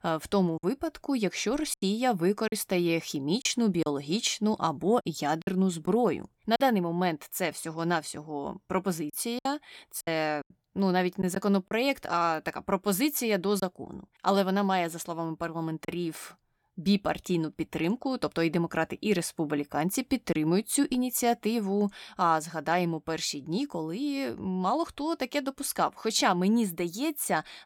в тому випадку, якщо Росія використає хімічну, біологічну або ядерну зброю на даний момент це всього-навсього пропозиція, це ну навіть не законопроект, а така пропозиція до закону. Але вона має за словами парламентарів. Біпартійну підтримку, тобто і демократи, і республіканці, підтримують цю ініціативу. А згадаємо перші дні, коли мало хто таке допускав. Хоча мені здається,